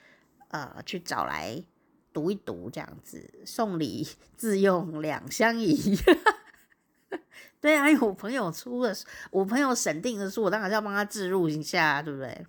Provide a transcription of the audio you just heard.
呃去找来读一读，这样子送礼自用两相宜。对啊，我朋友出的，我朋友审定的书，我当然是要帮他置入一下，对不对